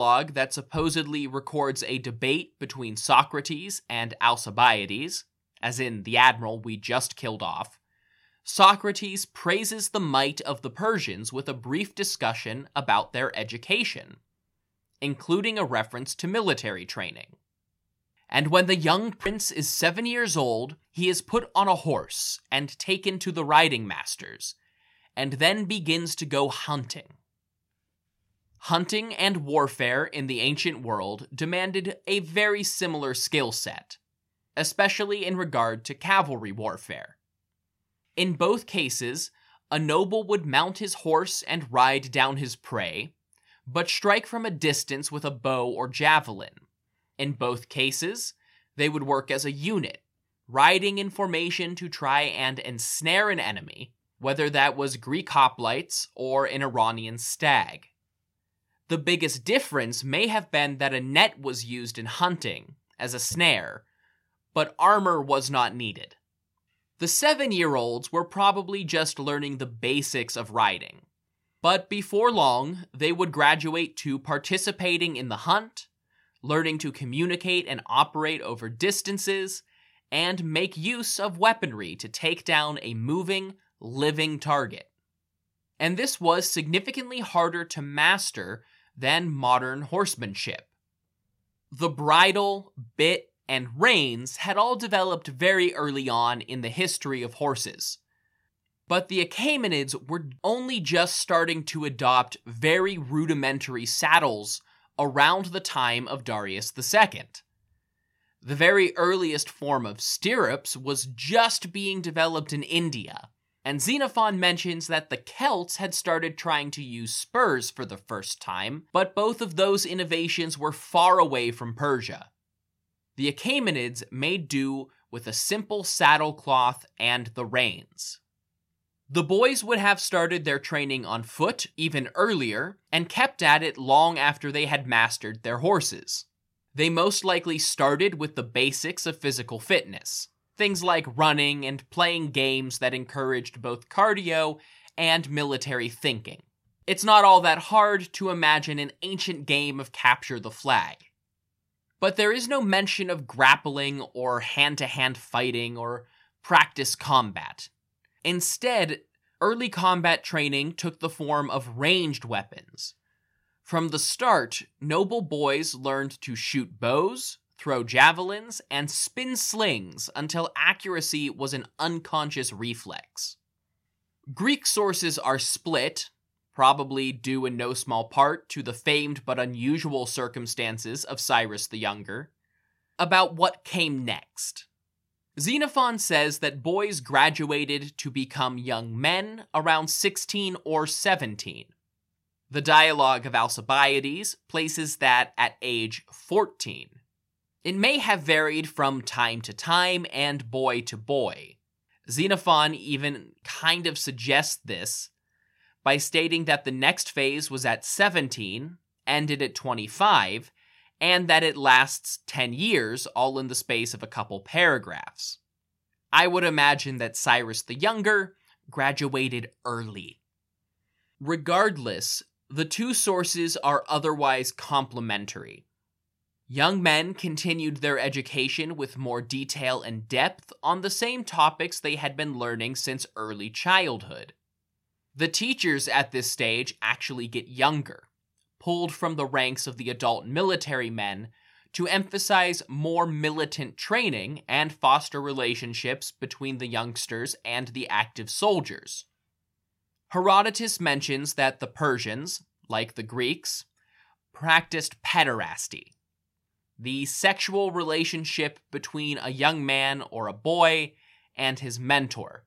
that supposedly records a debate between Socrates and Alcibiades, as in the admiral we just killed off, Socrates praises the might of the Persians with a brief discussion about their education, including a reference to military training. And when the young prince is seven years old, he is put on a horse and taken to the riding masters, and then begins to go hunting. Hunting and warfare in the ancient world demanded a very similar skill set, especially in regard to cavalry warfare. In both cases, a noble would mount his horse and ride down his prey, but strike from a distance with a bow or javelin. In both cases, they would work as a unit, riding in formation to try and ensnare an enemy, whether that was Greek hoplites or an Iranian stag. The biggest difference may have been that a net was used in hunting, as a snare, but armor was not needed. The seven year olds were probably just learning the basics of riding, but before long, they would graduate to participating in the hunt. Learning to communicate and operate over distances, and make use of weaponry to take down a moving, living target. And this was significantly harder to master than modern horsemanship. The bridle, bit, and reins had all developed very early on in the history of horses. But the Achaemenids were only just starting to adopt very rudimentary saddles around the time of Darius II the very earliest form of stirrups was just being developed in India and Xenophon mentions that the celts had started trying to use spurs for the first time but both of those innovations were far away from persia the achaemenids made do with a simple saddle cloth and the reins the boys would have started their training on foot even earlier and kept at it long after they had mastered their horses. They most likely started with the basics of physical fitness things like running and playing games that encouraged both cardio and military thinking. It's not all that hard to imagine an ancient game of capture the flag. But there is no mention of grappling or hand to hand fighting or practice combat. Instead, early combat training took the form of ranged weapons. From the start, noble boys learned to shoot bows, throw javelins, and spin slings until accuracy was an unconscious reflex. Greek sources are split, probably due in no small part to the famed but unusual circumstances of Cyrus the Younger, about what came next. Xenophon says that boys graduated to become young men around 16 or 17. The dialogue of Alcibiades places that at age 14. It may have varied from time to time and boy to boy. Xenophon even kind of suggests this by stating that the next phase was at 17, ended at 25. And that it lasts 10 years, all in the space of a couple paragraphs. I would imagine that Cyrus the Younger graduated early. Regardless, the two sources are otherwise complementary. Young men continued their education with more detail and depth on the same topics they had been learning since early childhood. The teachers at this stage actually get younger. Pulled from the ranks of the adult military men to emphasize more militant training and foster relationships between the youngsters and the active soldiers. Herodotus mentions that the Persians, like the Greeks, practiced pederasty, the sexual relationship between a young man or a boy and his mentor.